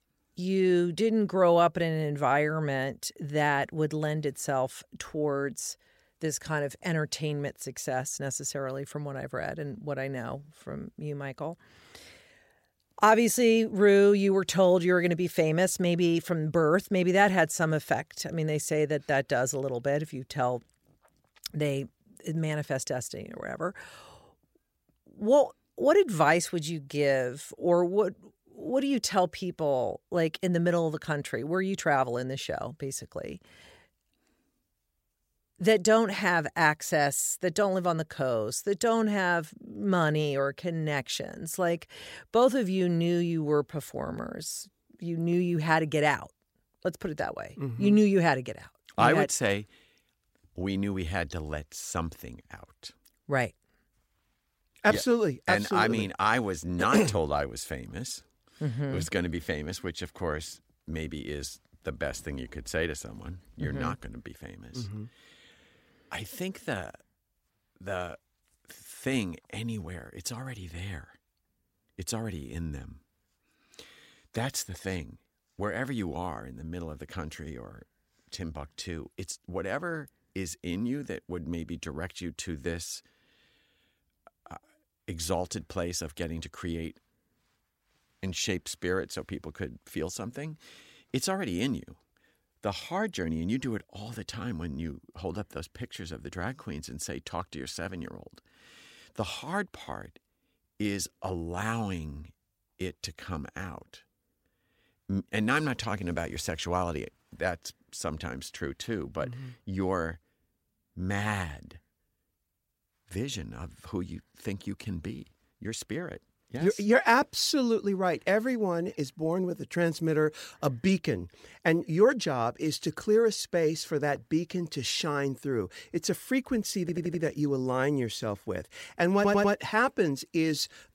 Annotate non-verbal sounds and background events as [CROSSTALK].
You didn't grow up in an environment that would lend itself towards this kind of entertainment success necessarily from what I've read and what I know from you, Michael. Obviously, Rue, you were told you were gonna be famous, maybe from birth, maybe that had some effect. I mean, they say that that does a little bit if you tell, they manifest destiny or whatever. Well, what advice would you give or what, what do you tell people, like in the middle of the country, where you travel in the show, basically, that don't have access that don't live on the coast that don't have money or connections like both of you knew you were performers you knew you had to get out let's put it that way mm-hmm. you knew you had to get out you i had- would say we knew we had to let something out right yeah. absolutely. absolutely and i mean i was not [CLEARS THROAT] told i was famous mm-hmm. it was going to be famous which of course maybe is the best thing you could say to someone you're mm-hmm. not going to be famous mm-hmm i think the, the thing anywhere, it's already there. it's already in them. that's the thing. wherever you are, in the middle of the country or timbuktu, it's whatever is in you that would maybe direct you to this uh, exalted place of getting to create and shape spirit so people could feel something. it's already in you. The hard journey, and you do it all the time when you hold up those pictures of the drag queens and say, talk to your seven year old. The hard part is allowing it to come out. And I'm not talking about your sexuality. That's sometimes true too, but mm-hmm. your mad vision of who you think you can be, your spirit. Yes. You're, you're absolutely right. Everyone is born with a transmitter, a beacon, and your job is to clear a space for that beacon to shine through. It's a frequency that you align yourself with, and what happens is